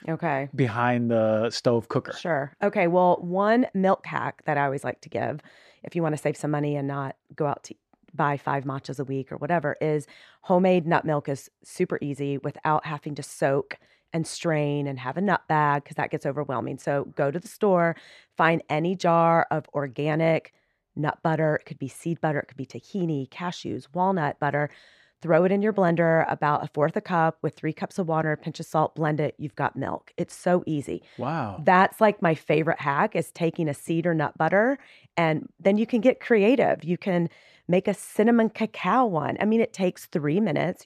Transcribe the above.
okay behind the stove cooker sure okay well one milk hack that i always like to give if you want to save some money and not go out to buy five matches a week or whatever is homemade nut milk is super easy without having to soak and strain and have a nut bag cuz that gets overwhelming so go to the store find any jar of organic nut butter it could be seed butter it could be tahini cashews walnut butter Throw it in your blender, about a fourth a cup with three cups of water, a pinch of salt, blend it. You've got milk. It's so easy. Wow. That's like my favorite hack is taking a seed or nut butter, and then you can get creative. You can make a cinnamon cacao one. I mean, it takes three minutes.